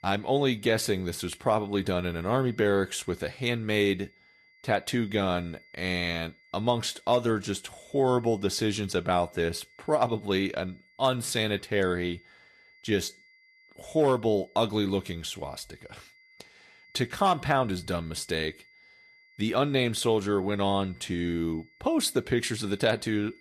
I'm only guessing this was probably done in an army barracks with a handmade tattoo gun and amongst other just horrible decisions about this, probably an unsanitary, just horrible, ugly looking swastika. to compound his dumb mistake the unnamed soldier went on to post the pictures of the tattoo